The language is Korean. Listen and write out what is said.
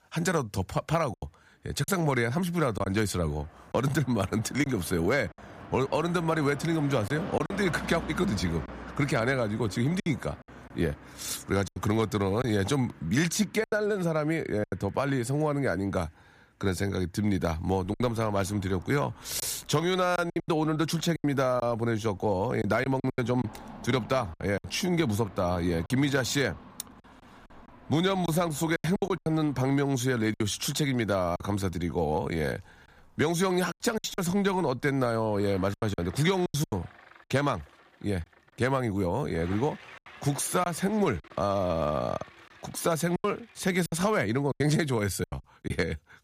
한 자라도 더 파, 파라고, 예, 책상머리에 30분이라도 앉아있으라고. 어른들 말은 틀린 게 없어요. 왜? 어른들 말이 왜 틀린 게 없는 줄 아세요? 어른들이 그렇게 하고 있거든, 지금. 그렇게 안 해가지고, 지금 힘드니까. 예, 우리가 좀 그런 것들은, 예, 좀 밀치 깨달는 사람이, 예, 더 빨리 성공하는 게 아닌가. 그런 생각이 듭니다. 뭐 농담상 말씀 드렸고요. 정윤아 님도 오늘도 출첵입니다. 보내 주셨고. 예, 나이 먹는 게좀 두렵다. 예. 추운 게 무섭다. 예. 김미자 씨의 무념무상 속에 행복을 찾는 박명수의 레디오 출첵입니다. 감사드리고. 예. 명수 형님 학창 시절 성적은 어땠나요? 예. 말씀하셨는데 구경수. 개망. 예. 개망이고요. 예. 그리고 국사 생물. 아. 국사 생물, 세계사 사회 이런 거 굉장히 좋아했어요. 예.